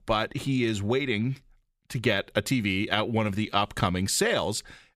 but he is waiting to get a TV at one of the upcoming sales.